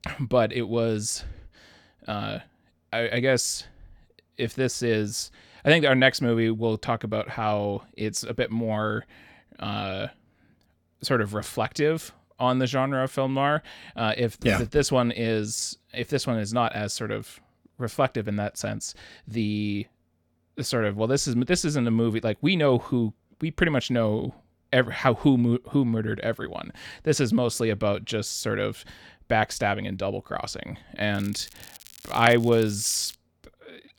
but it was, uh, I, I guess if this is, I think our next movie will talk about how it's a bit more uh, sort of reflective on the genre of film noir uh, if, yeah. if this one is if this one is not as sort of reflective in that sense the, the sort of well this is this isn't a movie like we know who we pretty much know every, how who who murdered everyone this is mostly about just sort of backstabbing and double crossing and I was